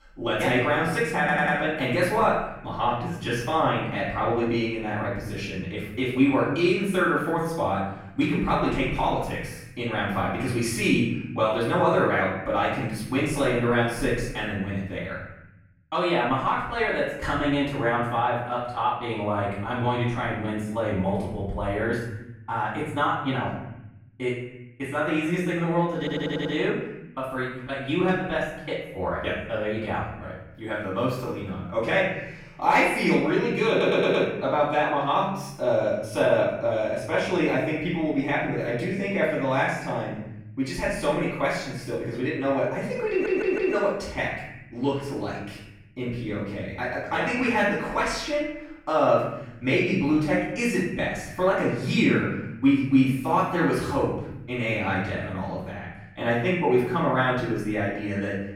let's yeah. make round six happen. And guess what? Mahawk is just fine at probably being in that right position. If if we were in third or fourth spot, we can probably take politics in round five because we see, well, there's no other route, but I can Winsley into round six and then win it there. Oh yeah, Mahawk player that's coming into round five up top, being like, "I'm going to try and win slay multiple players." Uh, it's not, you know, it, it's not the easiest thing in the world to do, but, for, but you have the best kit for it. Yep. So there you go. Right. You have the most to lean on. Okay. I feel really good about that Mahawk uh, setup. Uh, especially, I think people will be happy with it. I do think after the last time, we just had so many questions still because we didn't know what I think we didn't know what tech looked like in POK. I, yep. I think we had the question of maybe blue tech isn't best for like a year. We, we thought there was hope in AI dev and all of that. And I think what we've come around to is the idea that